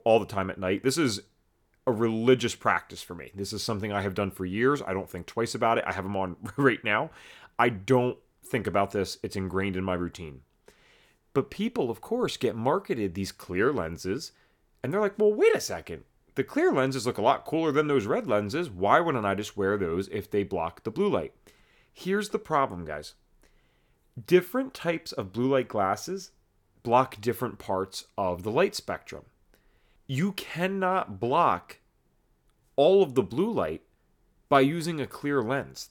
all the time at night. This is a religious practice for me. This is something I have done for years. I don't think twice about it. I have them on right now. I don't think about this, it's ingrained in my routine. But people, of course, get marketed these clear lenses and they're like, well, wait a second. The clear lenses look a lot cooler than those red lenses. Why wouldn't I just wear those if they block the blue light? Here's the problem, guys different types of blue light glasses block different parts of the light spectrum. You cannot block all of the blue light by using a clear lens,